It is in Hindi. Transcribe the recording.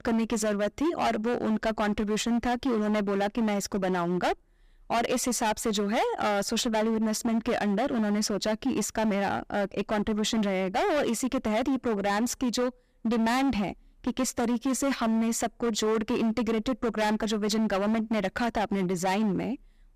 करने की ज़रूरत थी और वो उनका कॉन्ट्रीब्यूशन था कि उन्होंने बोला कि मैं इसको बनाऊँगा और इस हिसाब से जो है सोशल वैल्यू इन्वेस्टमेंट के अंडर उन्होंने सोचा कि इसका मेरा आ, एक कॉन्ट्रीब्यूशन रहेगा और इसी के तहत ये प्रोग्राम्स की जो डिमांड है कि किस तरीके से हमने सबको जोड़ के इंटीग्रेटेड प्रोग्राम का जो विजन गवर्नमेंट ने रखा था अपने डिज़ाइन में